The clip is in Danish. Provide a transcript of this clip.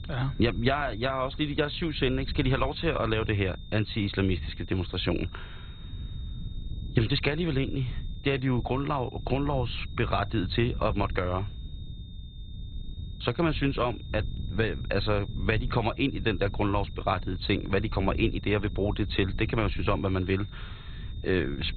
Ja. Jeg, jeg, jeg er også lige, jeg syv sende, ikke? Skal de have lov til at lave det her anti-islamistiske demonstration? Jamen, det skal de vel egentlig. Det er de jo grundlov, grundlovsberettiget til at måtte gøre. Så kan man synes om, at hvad, altså, hvad de kommer ind i den der grundlovsberettigede ting, hvad de kommer ind i det, jeg vil bruge det til, det kan man jo synes om, hvad man vil.